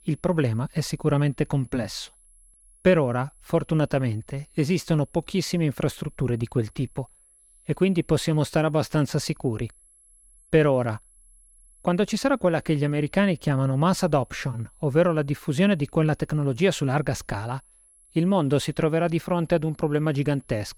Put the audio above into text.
il problema è sicuramente complesso. Per ora, fortunatamente, esistono pochissime infrastrutture di quel tipo e quindi possiamo stare abbastanza sicuri. Per ora. Quando ci sarà quella che gli americani chiamano mass adoption, ovvero la diffusione di quella tecnologia su larga scala, il mondo si troverà di fronte ad un problema